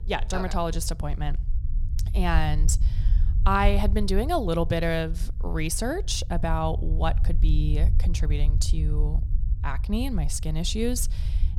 Yeah, dermatologist okay. appointment. And I had been doing a little bit of research about what could be contributing to acne and my skin issues.